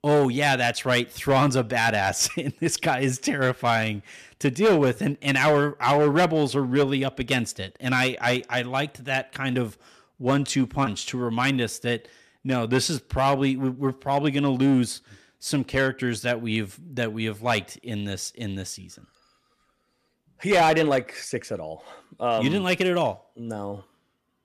oh yeah that's right Thrawn's a badass and this guy is terrifying to deal with and, and our our rebels are really up against it and I, I, I liked that kind of one-two punch to remind us that no this is probably we're probably going to lose some characters that we've that we have liked in this in this season yeah i didn't like six at all um, you didn't like it at all no